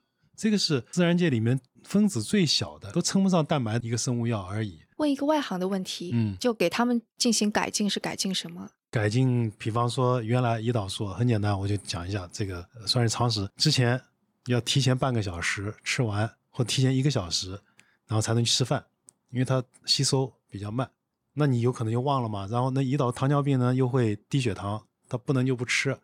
。这个是自然界里面分子最小的，都称不上蛋白一个生物药而已。问一个外行的问题，嗯，就给他们进行改进是改进什么？改进，比方说原来胰岛素很简单，我就讲一下，这个算是常识。之前要提前半个小时吃完，或提前一个小时，然后才能去吃饭，因为它吸收比较慢。那你有可能就忘了嘛？然后那胰岛糖尿病呢又会低血糖，它不能就不吃